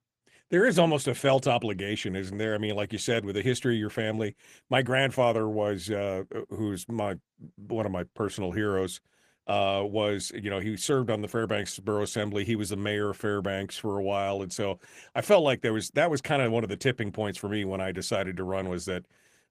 There is almost a felt obligation, isn't there? I mean, like you said, with the history of your family, my grandfather was, uh, who's my one of my personal heroes. Uh, was, you know, he served on the Fairbanks Borough Assembly. He was the mayor of Fairbanks for a while. And so I felt like there was, that was kind of one of the tipping points for me when I decided to run was that,